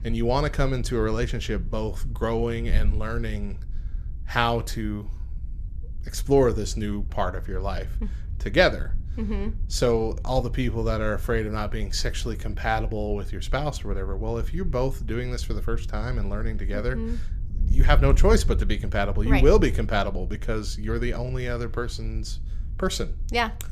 And you want to come into a relationship, both growing and learning how to explore this new part of your life mm-hmm. together. Mm-hmm. So, all the people that are afraid of not being sexually compatible with your spouse or whatever—well, if you're both doing this for the first time and learning together, mm-hmm. you have no choice but to be compatible. You right. will be compatible because you're the only other person's. Person, yeah,